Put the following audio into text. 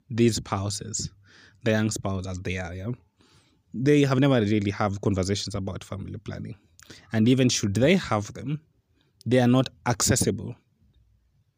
these spouses, the young spouses they are. Yeah? they have never really have conversations about family planning and even should they have them they are not accessible